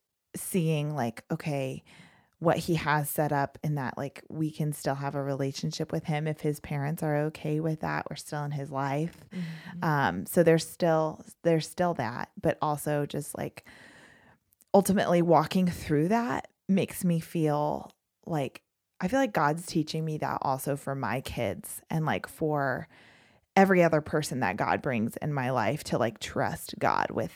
seeing like okay what he has set up in that, like, we can still have a relationship with him if his parents are okay with that. We're still in his life. Mm-hmm. Um, so there's still, there's still that, but also just like ultimately walking through that makes me feel like, I feel like God's teaching me that also for my kids and like for every other person that God brings in my life to like trust God